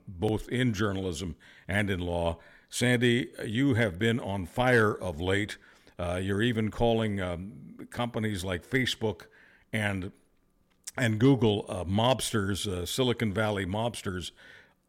both in journalism and in law sandy you have been on fire of late uh, you're even calling um, companies like facebook and and google uh, mobsters uh, silicon valley mobsters